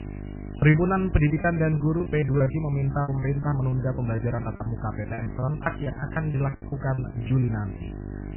Perhimpunan Pendidikan dan Guru P2G meminta pemerintah menunda pembelajaran tatap muka PTM serentak yang akan dilakukan Juli nanti.